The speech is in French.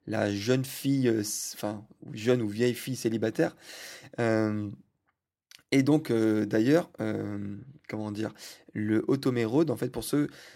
la jeune fille euh, enfin, jeune ou vieille fille célibataire euh, et donc euh, d'ailleurs euh, comment dire, le otomée en fait pour ceux,